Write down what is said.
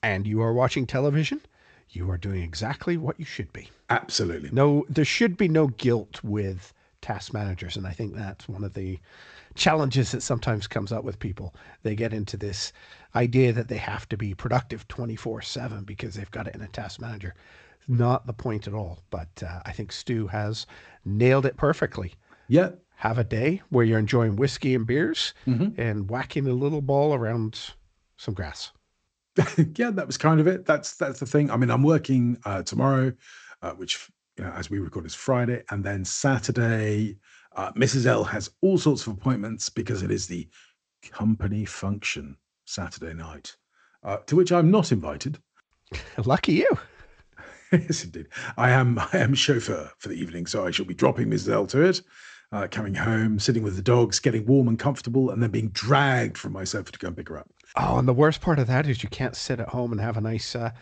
and you are watching television, you are doing exactly what you should be absolutely, no, there should be no guilt with task managers, and I think that 's one of the Challenges that sometimes comes up with people—they get into this idea that they have to be productive twenty-four-seven because they've got it in a task manager. Not the point at all. But uh, I think Stu has nailed it perfectly. Yeah, have a day where you're enjoying whiskey and beers mm-hmm. and whacking a little ball around some grass. yeah, that was kind of it. That's that's the thing. I mean, I'm working uh, tomorrow, uh, which you know, as we record is Friday, and then Saturday. Uh, Mrs. L has all sorts of appointments because it is the company function Saturday night, uh, to which I'm not invited. Lucky you! yes, indeed. I am. I am chauffeur for the evening, so I shall be dropping Mrs. L to it, uh, coming home, sitting with the dogs, getting warm and comfortable, and then being dragged from my sofa to go and pick her up. Oh, and the worst part of that is you can't sit at home and have a nice uh,